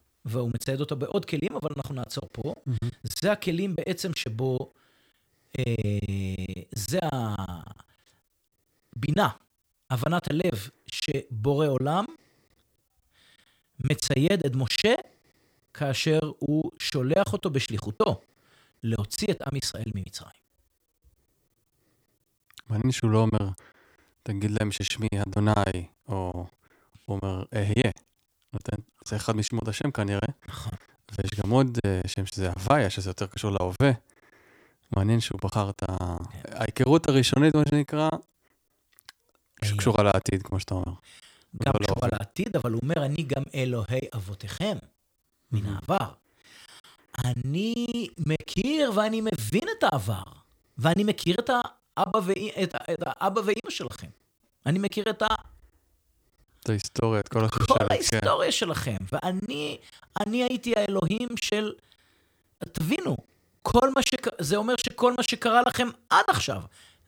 והוא מצייד אותו בעוד כלים, אבל אנחנו נעצור פה, mm-hmm. זה הכלים בעצם שבו, אה, זה הבינה, הבנת הלב, שבורא עולם מצייד את משה כאשר הוא שולח אותו בשליחותו להוציא את עם ישראל ממצרים. מעניין שהוא לא אומר, תגיד להם ששמי אדוני, או הוא אומר, אהיה. נותן? זה אחד משמות השם כנראה. נכון. ויש גם עוד שם שזה הוויה, שזה יותר קשור להווה. מעניין שהוא בחר את ההיכרות הראשונית, מה שנקרא, היה. שקשורה לעתיד, כמו שאתה אומר. גם קשורה להווה. לעתיד, אבל הוא אומר, אני גם אלוהי אבותיכם, מן העבר. אני מכיר ואני מבין את העבר, ואני מכיר את ה... אבא ואימא את... את שלכם. אני מכיר את ה... את ההיסטוריה, את כל, כל השאלות, כן. כל ההיסטוריה שלכם. ואני אני הייתי האלוהים של... את תבינו, כל מה שק... זה אומר שכל מה שקרה לכם עד עכשיו,